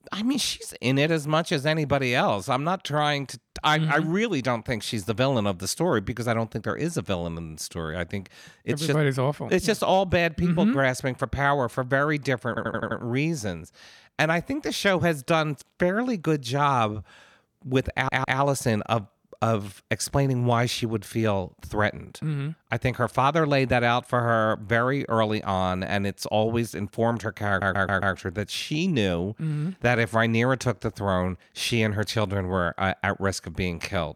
I mean she's in it as much as anybody else I'm not trying to I, mm-hmm. I really don't think she's the villain of the story because I don't think there is a villain in the story I think it's everybody's just, awful it's yeah. just all bad people mm-hmm. grasping for power for very different reasons and I think the show has done fairly good job with Allison of of explaining why she would feel threatened. Mm-hmm. I think her father laid that out for her very early on, and it's always informed her character that she knew mm-hmm. that if Rhaenyra took the throne, she and her children were uh, at risk of being